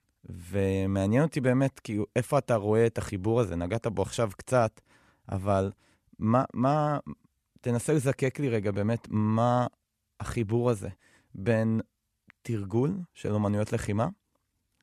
ומעניין אותי באמת, כאילו, איפה אתה רואה את החיבור הזה? נגעת בו עכשיו קצת, אבל מה, מה... תנסה לזקק לי רגע באמת, מה החיבור הזה בין תרגול של אומנויות לחימה